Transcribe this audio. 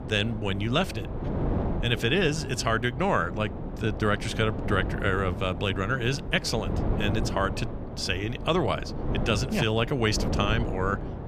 than when you left it. And if it is, it's hard to ignore. Like the director's cut of, director, or of uh, Blade Runner is excellent and it's hard to say any otherwise. It doesn't yeah. feel like a waste of time or